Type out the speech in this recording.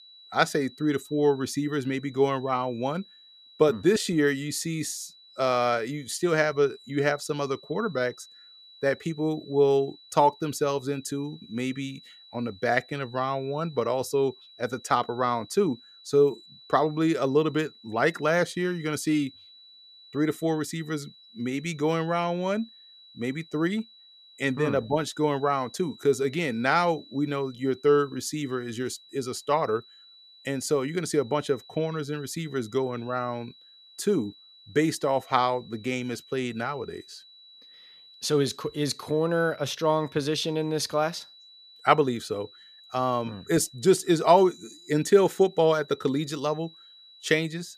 I say three to four receivers maybe going round one, but mm. this year you see uh, you still have a you have some other quarterbacks that people will talk themselves into maybe on the back end of round one, but also at the top of round two. So probably a little bit like last year, you're going to see three to four receivers maybe going round one, maybe three. And then hmm. a bunch going round two, because again, now we know your third receiver is your is a starter, and so you're going to see a bunch of corners and receivers going round two based off how the game is played nowadays. So is is corner a strong position in this class? I believe so. Um, hmm. It's just it's always until football at the collegiate level changes